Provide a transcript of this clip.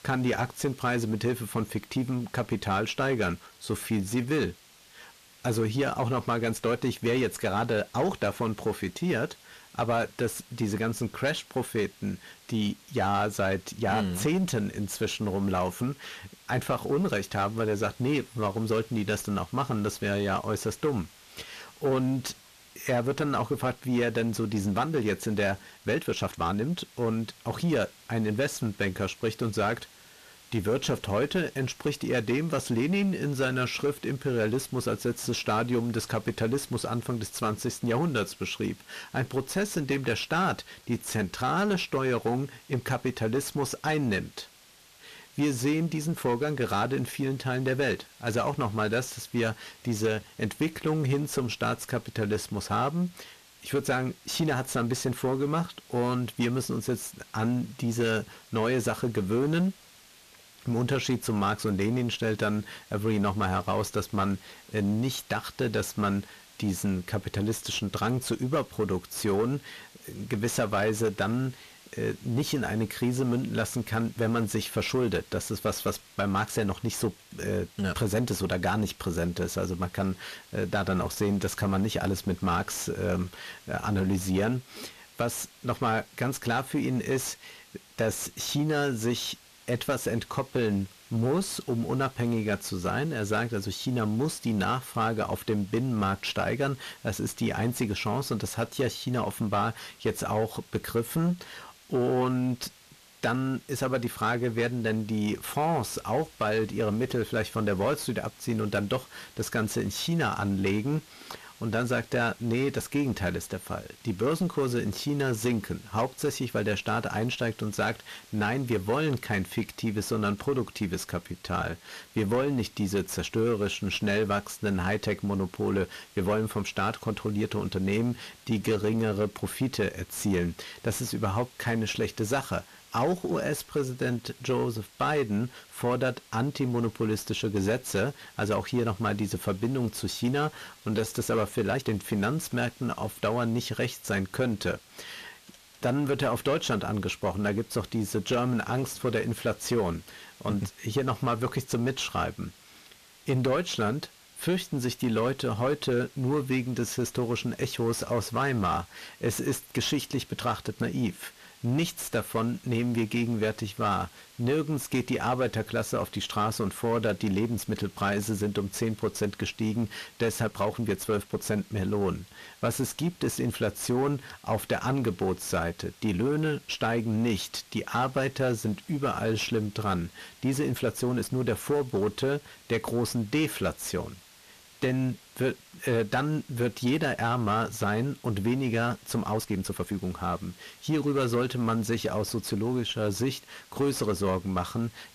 kann die Aktienpreise mithilfe von fiktivem Kapital steigern, so viel sie will. Also hier auch nochmal ganz deutlich, wer jetzt gerade auch davon profitiert, aber dass diese ganzen Crash-Propheten, die ja seit Jahrzehnten inzwischen rumlaufen, einfach Unrecht haben, weil er sagt, nee, warum sollten die das denn auch machen? Das wäre ja äußerst dumm. Und. Er wird dann auch gefragt, wie er denn so diesen Wandel jetzt in der Weltwirtschaft wahrnimmt und auch hier ein Investmentbanker spricht und sagt, die Wirtschaft heute entspricht eher dem, was Lenin in seiner Schrift Imperialismus als letztes Stadium des Kapitalismus Anfang des 20. Jahrhunderts beschrieb. Ein Prozess, in dem der Staat die zentrale Steuerung im Kapitalismus einnimmt. Wir sehen diesen Vorgang gerade in vielen Teilen der Welt. Also auch nochmal das, dass wir diese Entwicklung hin zum Staatskapitalismus haben. Ich würde sagen, China hat es da ein bisschen vorgemacht und wir müssen uns jetzt an diese neue Sache gewöhnen. Im Unterschied zu Marx und Lenin stellt dann Avery nochmal heraus, dass man nicht dachte, dass man diesen kapitalistischen Drang zur Überproduktion gewisserweise dann äh, nicht in eine Krise münden lassen kann, wenn man sich verschuldet. Das ist was, was bei Marx ja noch nicht so äh, ja. präsent ist oder gar nicht präsent ist. Also man kann äh, da dann auch sehen, das kann man nicht alles mit Marx äh, analysieren. Was noch mal ganz klar für ihn ist, dass China sich etwas entkoppeln muss, um unabhängiger zu sein. Er sagt also, China muss die Nachfrage auf dem Binnenmarkt steigern. Das ist die einzige Chance und das hat ja China offenbar jetzt auch begriffen. Und dann ist aber die Frage, werden denn die Fonds auch bald ihre Mittel vielleicht von der Wall Street abziehen und dann doch das Ganze in China anlegen? Und dann sagt er, nee, das Gegenteil ist der Fall. Die Börsenkurse in China sinken, hauptsächlich weil der Staat einsteigt und sagt, nein, wir wollen kein fiktives, sondern produktives Kapital. Wir wollen nicht diese zerstörerischen, schnell wachsenden Hightech-Monopole. Wir wollen vom Staat kontrollierte Unternehmen, die geringere Profite erzielen. Das ist überhaupt keine schlechte Sache. Auch US-Präsident Joseph Biden fordert antimonopolistische Gesetze, also auch hier nochmal diese Verbindung zu China und dass das aber vielleicht, den Finanzmärkten auf Dauer nicht recht sein könnte dann wird er auf Deutschland angesprochen da gibt' es auch diese German Angst vor der Inflation und hier noch mal wirklich zum Mitschreiben in Deutschland, Fürchten sich die Leute heute nur wegen des historischen Echos aus Weimar? Es ist geschichtlich betrachtet naiv. Nichts davon nehmen wir gegenwärtig wahr. Nirgends geht die Arbeiterklasse auf die Straße und fordert, die Lebensmittelpreise sind um 10% gestiegen, deshalb brauchen wir 12% mehr Lohn. Was es gibt, ist Inflation auf der Angebotsseite. Die Löhne steigen nicht, die Arbeiter sind überall schlimm dran. Diese Inflation ist nur der Vorbote der großen Deflation denn äh, dann wird jeder ärmer sein und weniger zum ausgeben zur verfügung haben hierüber sollte man sich aus soziologischer sicht größere sorgen machen